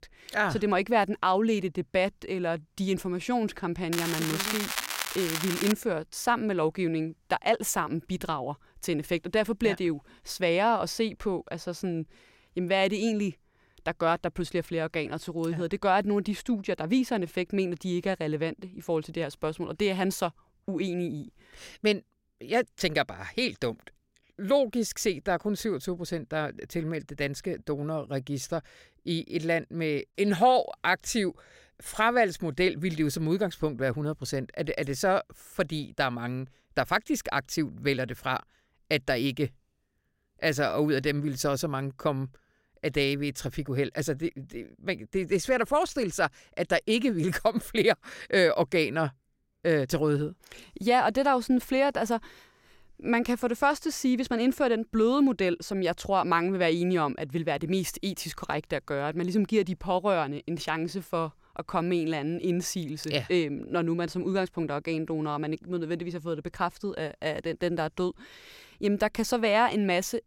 Ah. Så det må ikke være den afledte debat eller de informationskampagner, man måske øh, vil indføre sammen med lovgivningen, der alt sammen bidrager til en effekt. Og derfor bliver ja. det jo sværere at se på, altså sådan, jamen hvad er det egentlig der gør, at der pludselig er flere organer til rådighed. Ja. Det gør, at nogle af de studier, der viser en effekt, mener, at de ikke er relevante i forhold til det her spørgsmål, og det er han så uenig i. Men jeg tænker bare helt dumt. Logisk set, der er kun 27 procent, der tilmeldte det danske donorregister. I et land med en hård aktiv fravalsmodel, vil det jo som udgangspunkt være 100 procent. Er, er det så fordi, der er mange, der faktisk aktivt vælger det fra, at der ikke. Altså, og ud af dem vil så også mange komme af dage ved et trafikuheld. Altså, det, det, man, det, det er svært at forestille sig, at der ikke vil komme flere øh, organer øh, til rådighed. Ja, og det er der jo sådan flere... Altså, man kan for det første sige, hvis man indfører den bløde model, som jeg tror, mange vil være enige om, at vil være det mest etisk korrekte at gøre, at man ligesom giver de pårørende en chance for at komme med en eller anden indsigelse, ja. øh, når nu man som udgangspunkt er organdonor, og man ikke nødvendigvis har fået det bekræftet af, af den, den, der er død. Jamen, der kan så være en masse